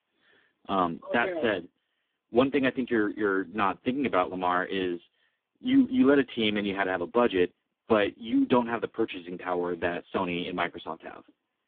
um oh, that yeah. said one thing i think you're you're not thinking about lamar is you, you led a team and you had to have a budget but you don't have the purchasing power that sony and microsoft have so it's